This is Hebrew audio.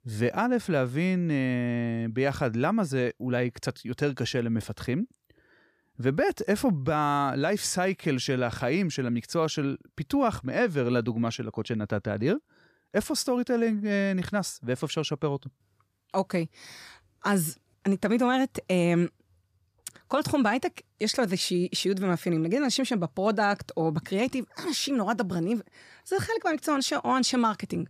וא' להבין ביחד למה זה אולי קצת יותר קשה למפתחים. וב' איפה בלייף סייקל של החיים, של המקצוע של פיתוח, מעבר לדוגמה של הקוד שנתת אדיר, איפה סטורי טיילינג אה, נכנס, ואיפה אפשר לשפר אותו. אוקיי, okay. אז אני תמיד אומרת, אה, כל תחום בהייטק יש לו איזושהי אישיות ומאפיינים. נגיד אנשים שהם בפרודקט או בקריאייטיב, אנשים נורא דברנים, ו... זה חלק מהמקצוע או אנשי מרקטינג,